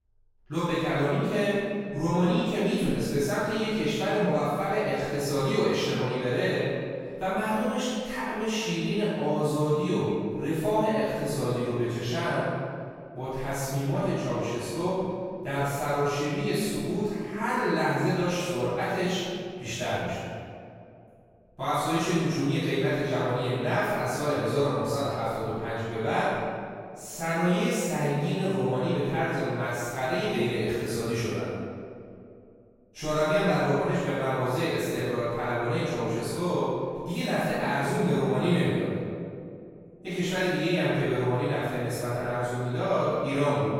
به کلام این که رومانی که میتونست به سمت یک کشور موفق اقتصادی و اجتماعی بره و مردمش تعم شیرین آزادی و رفاه اقتصادی رو بچشن با تصمیمات چاوشسکو در سراشیبی سقوط هر لحظه داشت سرعتش بیشتر میشد با افزایش نجومی قیمت جهانی نفت از سال 1975 به بعد صنایع سنگین رومانی به طرز مسخره غیر اقتصادی شدند. شوروی هم در واکنش به موازه استقلال طلبانه چاوشسکو دیگه نفت ارزون به رومانی نمیداد. یک کشور دیگه هم که به رومانی نفت نسبتا ارزون میداد ایران بود